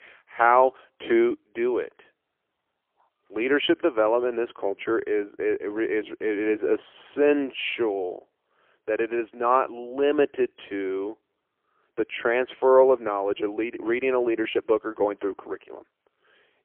how to do it. Leadership development in this culture is it, it, is, it is essential that it is not limited to the transferal of knowledge, a lead, reading a leadership book or going through curriculum.